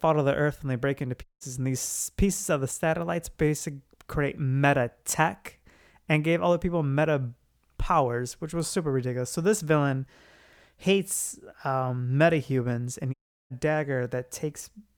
to the earth and they break into pieces. And these pieces of the satellites basically create meta tech, and gave all the people meta powers, which was super ridiculous. So this villain hates um, meta humans, and he's dagger that takes